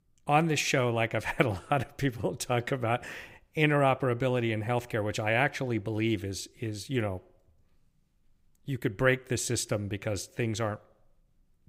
on this show, like I've had a lot of people talk about interoperability in healthcare, which I actually believe is is, you know, you could break the system because things aren't